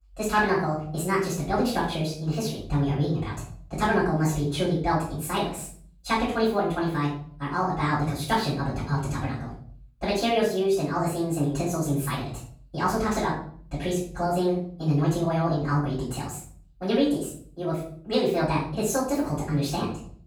this tabernacle is not just the building structures in the history that we are reading about. The tabernacle must be truly built inside of us. Chapter 24 and 25 are all about the construction of, a, of the tabernacle, the materials used, and all the things and the utensils inside of it. He also talks about the priest's clothing and anointing oil in all great details. When you read these, you will Really feel that it is so difficult to understand.